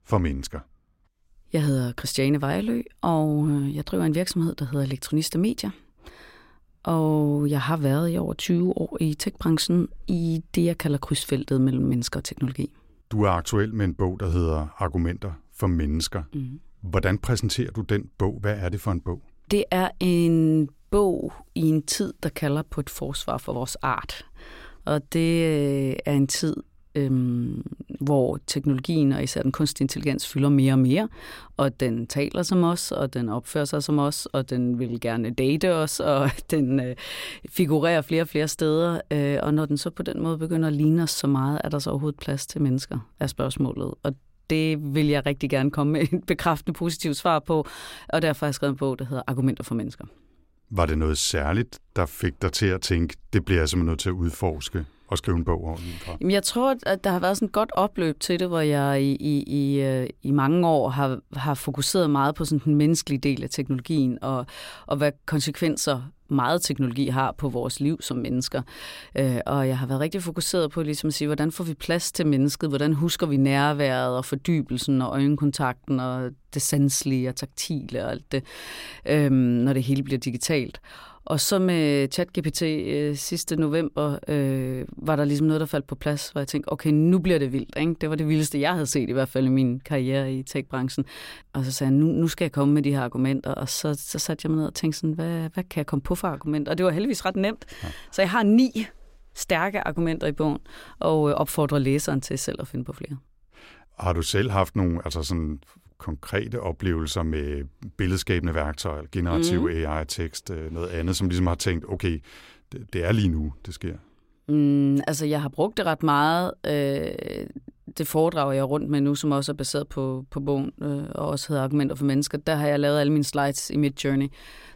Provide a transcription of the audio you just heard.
for mennesker. Jeg hedder Christiane Vejløg, og jeg driver en virksomhed, der hedder Elektronister Media. Og jeg har været i over 20 år i tech-branchen i det, jeg kalder krydsfeltet mellem mennesker og teknologi. Du er aktuel med en bog, der hedder Argumenter for mennesker. Mm. Hvordan præsenterer du den bog? Hvad er det for en bog? Det er en bog i en tid, der kalder på et forsvar for vores art. Og det er en tid, Øhm, hvor teknologien og især den kunstige intelligens fylder mere og mere, og den taler som os, og den opfører sig som os, og den vil gerne date os, og den øh, figurerer flere og flere steder. Øh, og når den så på den måde begynder at ligne os så meget, er der så overhovedet plads til mennesker, er spørgsmålet. Og det vil jeg rigtig gerne komme med et bekræftende positivt svar på, og derfor har jeg skrevet en bog, der hedder Argumenter for Mennesker. Var det noget særligt, der fik dig til at tænke, det bliver jeg simpelthen noget til at udforske? og en bog Jeg tror, at der har været sådan et godt opløb til det, hvor jeg i, i, i mange år har, har, fokuseret meget på sådan den menneskelige del af teknologien, og, og, hvad konsekvenser meget teknologi har på vores liv som mennesker. Og jeg har været rigtig fokuseret på ligesom at sige, hvordan får vi plads til mennesket, hvordan husker vi nærværet og fordybelsen og øjenkontakten og det sanslige og taktile og alt det, øhm, når det hele bliver digitalt. Og så med ChatGPT øh, sidste november, øh, var der ligesom noget, der faldt på plads, hvor jeg tænkte, okay, nu bliver det vildt. Ikke? Det var det vildeste, jeg havde set i hvert fald i min karriere i tech Og så sagde jeg, nu, nu skal jeg komme med de her argumenter. Og så, så satte jeg mig ned og tænkte sådan, hvad, hvad kan jeg komme på for argumenter? Og det var heldigvis ret nemt. Ja. Så jeg har ni stærke argumenter i bogen, og opfordrer læseren til selv at finde på flere. Har du selv haft nogle, altså sådan konkrete oplevelser med billedskabende værktøjer, generativ mm-hmm. AI-tekst, noget andet, som som ligesom har tænkt, okay, det, det er lige nu, det sker? Mm, altså, jeg har brugt det ret meget. Øh, det foredrag, jeg er rundt med nu, som også er baseret på, på bogen, øh, og også hedder Argumenter for Mennesker, der har jeg lavet alle mine slides i mit journey,